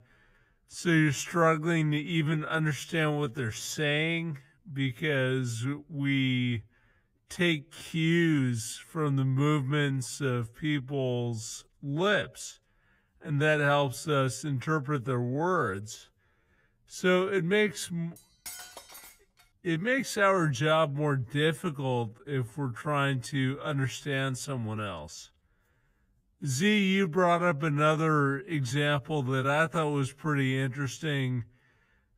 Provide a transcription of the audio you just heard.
So you're struggling to even understand what they're saying because we take cues from the movements of people's lips and that helps us interpret their words. So it makes it makes our job more difficult if we're trying to understand someone else. Z, you brought up another example that I thought was pretty interesting